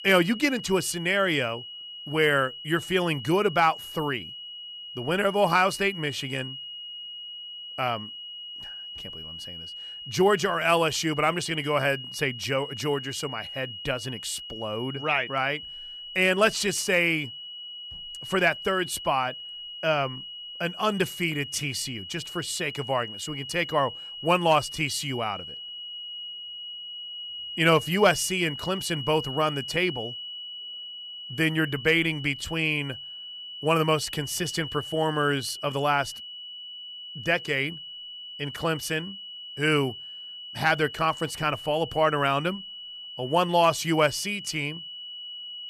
you know, you get into a scenario. Where you're feeling good about three. The winner of Ohio State and Michigan. Um, I can't believe I'm saying this. Georgia or LSU, but I'm just going to go ahead and say jo- Georgia so my head doesn't explode. Right. Right. And let's just say for that third spot, um, an undefeated TCU, just for sake of argument, so we can take our one loss TCU out of it. You know, if USC and Clemson both run the table. Then you're debating between one of the most consistent performers of the last decade in Clemson, who had their conference kind of fall apart around him, a one loss USC team.